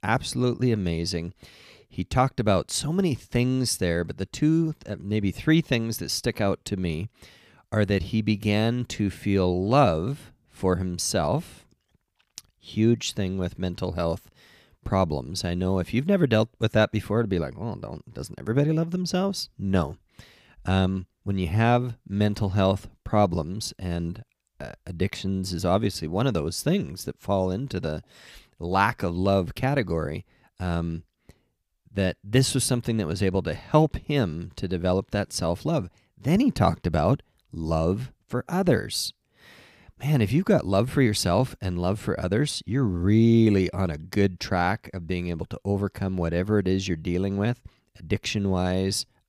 absolutely amazing. He talked about so many things there, but the two, uh, maybe three things that stick out to me are that he began to feel love for himself, huge thing with mental health problems i know if you've never dealt with that before it'd be like well don't, doesn't everybody love themselves no um, when you have mental health problems and uh, addictions is obviously one of those things that fall into the lack of love category um, that this was something that was able to help him to develop that self-love then he talked about love for others Man, if you've got love for yourself and love for others, you're really on a good track of being able to overcome whatever it is you're dealing with, addiction wise,